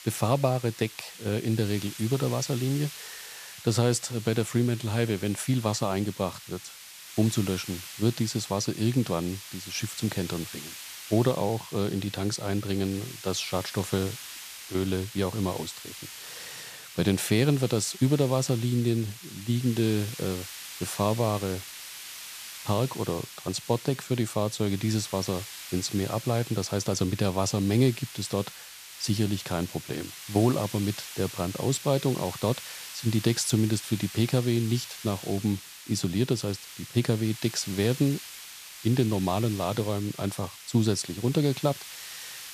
befahrbare Deck äh, in der Regel über der Wasserlinie. Das heißt, äh, bei der Fremantle Highway, wenn viel Wasser eingebracht wird, um zu löschen, wird dieses Wasser irgendwann dieses Schiff zum Kentern bringen. Oder auch äh, in die Tanks eindringen, dass Schadstoffe, Öle, wie auch immer, austreten. Bei den Fähren wird das über der Wasserlinien liegende äh, befahrbare Park- oder Transportdeck für die Fahrzeuge dieses Wasser ins Meer ableiten. Das heißt also mit der Wassermenge gibt es dort sicherlich kein Problem. Wohl aber mit der Brandausbreitung, auch dort sind die Decks zumindest für die Pkw nicht nach oben isoliert. Das heißt, die Pkw-Decks werden in den normalen Laderäumen einfach zusätzlich runtergeklappt.